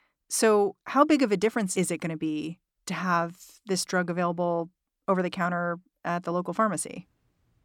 so how big of a difference is it going to be to have this drug available over the counter at the local pharmacy.